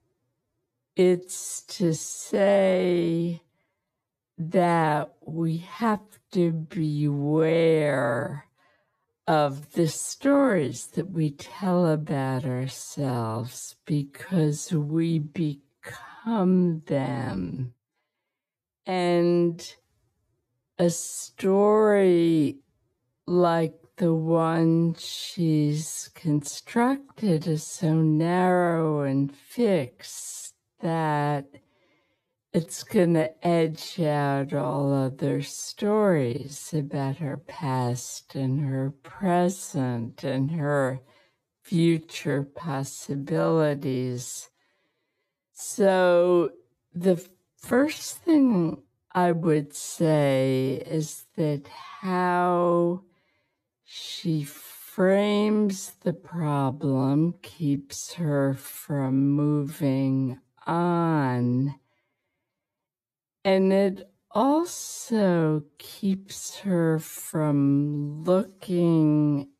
It's to say that we have to beware of the stories that we tell about ourselves because we become them. And a story like the one she's constructed is so narrow and fixed that it's going to edge out all other stories about her past and her present and her future possibilities so the first thing i would say is that how she frames the problem keeps her from moving on and it also keeps her from looking